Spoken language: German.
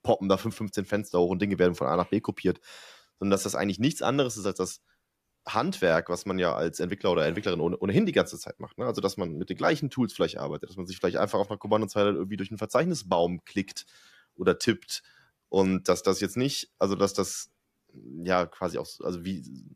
poppen da 15, 15 Fenster hoch und Dinge werden von A nach B kopiert, sondern dass das eigentlich nichts anderes ist als das Handwerk, was man ja als Entwickler oder Entwicklerin ohnehin die ganze Zeit macht. Ne? Also dass man mit den gleichen Tools vielleicht arbeitet, dass man sich vielleicht einfach auf einer Command und irgendwie durch einen Verzeichnisbaum klickt oder tippt und dass das jetzt nicht also dass das ja quasi auch also wie